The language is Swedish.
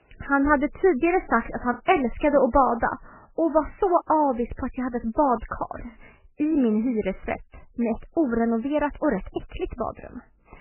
Han hade tidigare sagt att han älskade att bada och var så avvis på att jag hade ett badkar i min hyresrätt med ett orenoverat och rätt äckligt badrum.